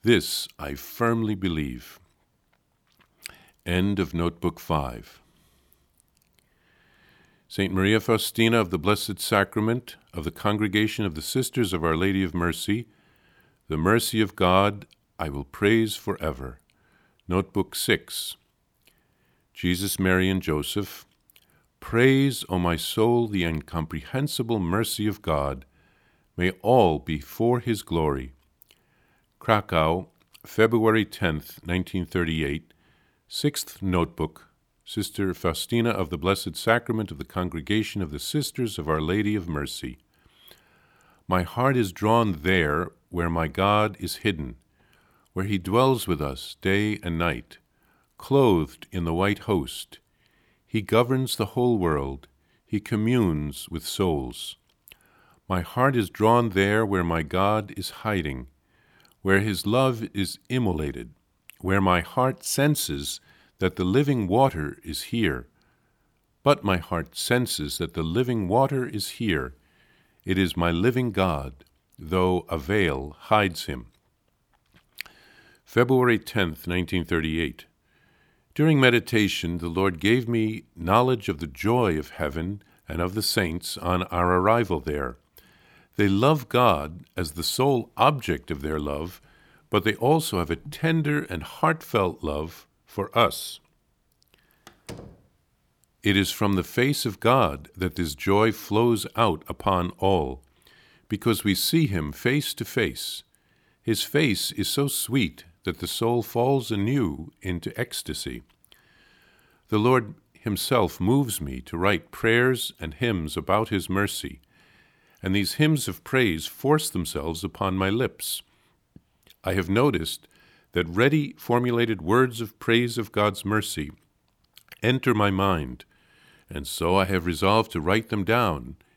this i firmly believe end of notebook 5 st maria faustina of the blessed sacrament of the congregation of the sisters of our lady of mercy the mercy of god i will praise forever notebook 6 jesus mary and joseph Praise, O my soul, the incomprehensible mercy of God. May all be for his glory. Krakow, February tenth, nineteen thirty eight, sixth notebook, Sister Faustina of the Blessed Sacrament of the Congregation of the Sisters of Our Lady of Mercy. My heart is drawn there where my God is hidden, where he dwells with us day and night, clothed in the white host. He governs the whole world he communes with souls my heart is drawn there where my god is hiding where his love is immolated where my heart senses that the living water is here but my heart senses that the living water is here it is my living god though a veil hides him february 10th 1938 during meditation, the Lord gave me knowledge of the joy of heaven and of the saints on our arrival there. They love God as the sole object of their love, but they also have a tender and heartfelt love for us. It is from the face of God that this joy flows out upon all, because we see Him face to face. His face is so sweet. That the soul falls anew into ecstasy. The Lord Himself moves me to write prayers and hymns about His mercy, and these hymns of praise force themselves upon my lips. I have noticed that ready formulated words of praise of God's mercy enter my mind, and so I have resolved to write them down